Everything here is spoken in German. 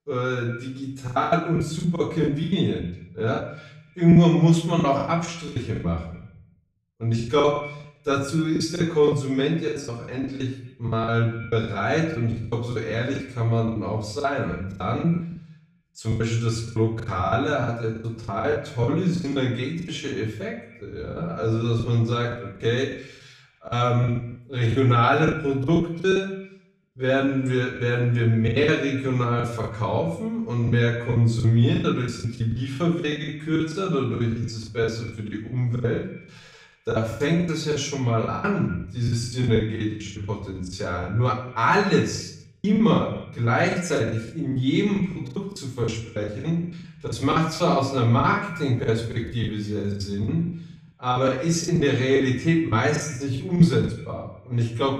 digital und super convenient. Ja? Irgendwann muss man auch Abstriche machen. Und ich glaube, dazu ist der Konsument jetzt auch endlich mal bereit. Und ich glaube, so ehrlich kann man dann auch sein. Und dann zum Beispiel das Lokale hat ja total tolle synergetische Effekte. Ja? Also dass man sagt, okay, ähm, regionale Produkte. Werden wir, werden wir mehr regional verkaufen und mehr konsumieren, dadurch sind die Lieferwege kürzer, dadurch ist es besser für die Umwelt. Da fängt das ja schon mal an, dieses synergetische Potenzial. Nur alles immer gleichzeitig in jedem Produkt zu versprechen. Das macht zwar so aus einer Marketingperspektive sehr Sinn, aber ist in der Realität meistens nicht umsetzbar. Und ich